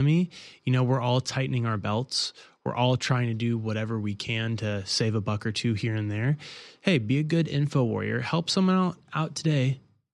you know, we're all tightening our belts. We're all trying to do whatever we can to save a buck or two here and there. Hey, be a good info warrior. Help someone out, out today.